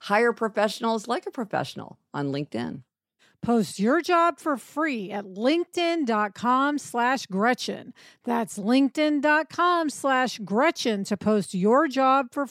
Hire professionals like a professional on LinkedIn. Post your job for free at LinkedIn.com slash Gretchen. That's LinkedIn.com slash Gretchen to post your job for